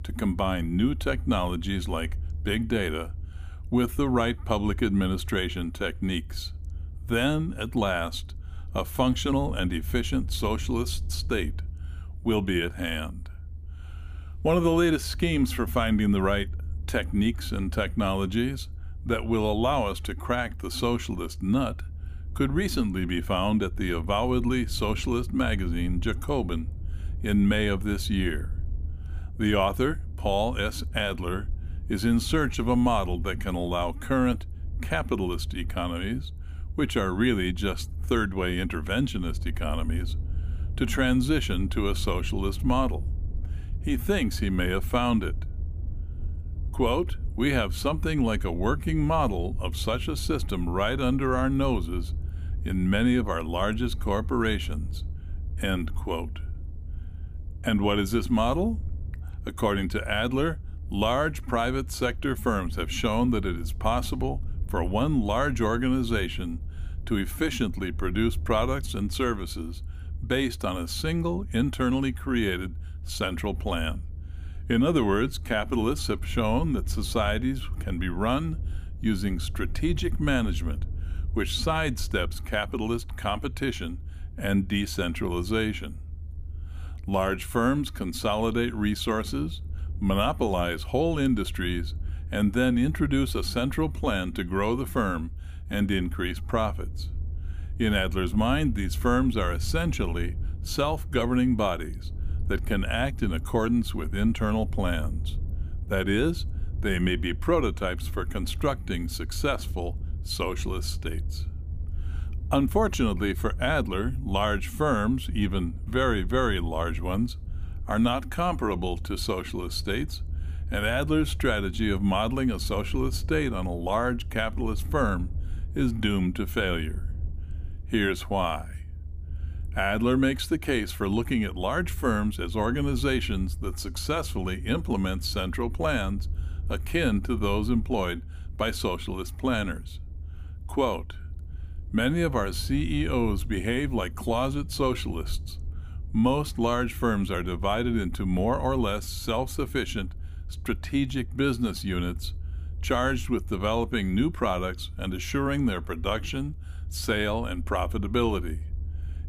to combine new technologies like big data with the right public administration techniques then at last a functional and efficient socialist state will be at hand. one of the latest schemes for finding the right techniques and technologies that will allow us to crack the socialist nut could recently be found at the avowedly socialist magazine jacobin in may of this year the author paul s adler is in search of a model that can allow current capitalist economies. Which are really just third way interventionist economies, to transition to a socialist model. He thinks he may have found it. Quote, We have something like a working model of such a system right under our noses in many of our largest corporations, end quote. And what is this model? According to Adler, large private sector firms have shown that it is possible. For one large organization to efficiently produce products and services based on a single, internally created central plan. In other words, capitalists have shown that societies can be run using strategic management, which sidesteps capitalist competition and decentralization. Large firms consolidate resources, monopolize whole industries. And then introduce a central plan to grow the firm and increase profits. In Adler's mind, these firms are essentially self governing bodies that can act in accordance with internal plans. That is, they may be prototypes for constructing successful socialist states. Unfortunately for Adler, large firms, even very, very large ones, are not comparable to socialist states. And Adler's strategy of modeling a socialist state on a large capitalist firm is doomed to failure. Here's why Adler makes the case for looking at large firms as organizations that successfully implement central plans akin to those employed by socialist planners. Quote Many of our CEOs behave like closet socialists. Most large firms are divided into more or less self sufficient. Strategic business units charged with developing new products and assuring their production, sale, and profitability.